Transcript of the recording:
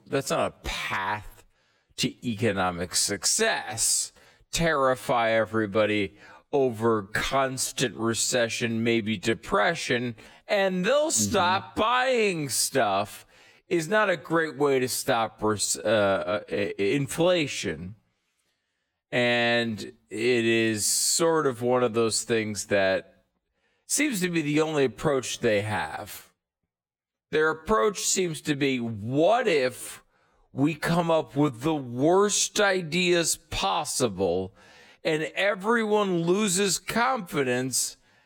that's not a path to economic success. Terrify everybody over constant recession, maybe depression, and they'll mm-hmm. stop buying stuff. Is not a great way to stop res- uh, inflation. And it is sort of one of those things that seems to be the only approach they have. Their approach seems to be what if we come up with the worst ideas possible and everyone loses confidence